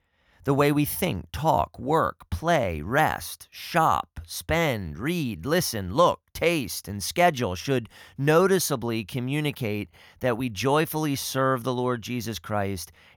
The way we think, talk, work, play, rest, shop, spend, read, listen, look, taste, and schedule should noticeably communicate that we joyfully serve the Lord Jesus Christ